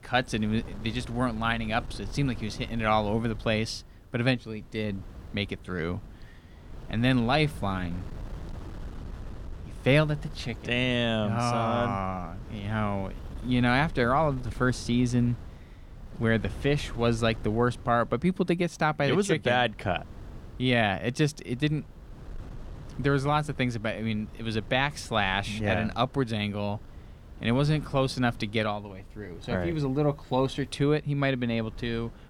cuts, and he was, they just weren't lining up. So it seemed like he was hitting it all over the place. But eventually, did make it through. And then lifeline, he failed at the chicken. Damn, oh, You know, you know. After all of the first season, where the fish was like the worst part, but people did get stopped by it. The was chicken. a bad cut. Yeah, it just it didn't there was lots of things about it. i mean it was a backslash yeah. at an upwards angle and it wasn't close enough to get all the way through so all if right. he was a little closer to it he might have been able to